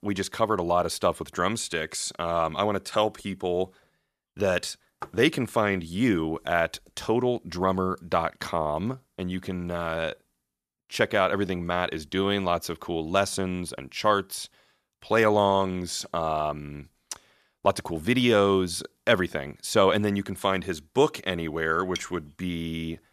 we just covered a lot of stuff with drumsticks. Um, I want to tell people that they can find you at totaldrummer.com and you can uh, check out everything Matt is doing. Lots of cool lessons and charts, play alongs, um, lots of cool videos, everything. So, and then you can find his book anywhere, which would be